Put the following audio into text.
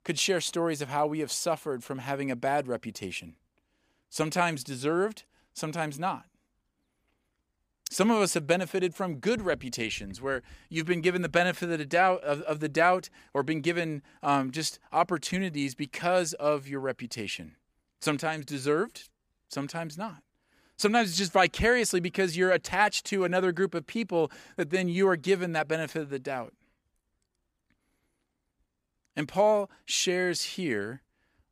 could share stories of how we have suffered from having a bad reputation Sometimes deserved, sometimes not. Some of us have benefited from good reputations where you've been given the benefit of the doubt, of, of the doubt or been given um, just opportunities because of your reputation. Sometimes deserved, sometimes not. Sometimes it's just vicariously because you're attached to another group of people that then you are given that benefit of the doubt. And Paul shares here